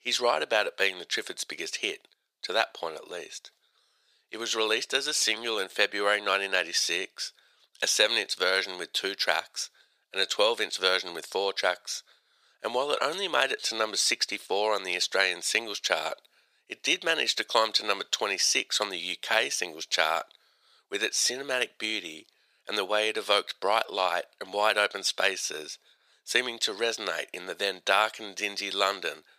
he's right about it being the Triffids' biggest hit to that point, at least. It was released as a single in February 1986. A 7-inch version with two tracks and a 12-inch version with four tracks, and while it only made it to number sixty-four on the Australian singles chart, it did manage to climb to number twenty-six on the UK singles chart, with its cinematic beauty and the way it evoked bright light and wide open spaces seeming to resonate in the then dark and dingy London